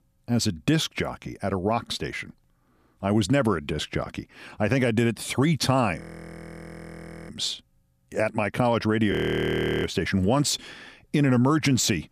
As a disc jockey at a rock station, I was never a disc jockey. I think I did it three times at my college radio station. Once in an emergency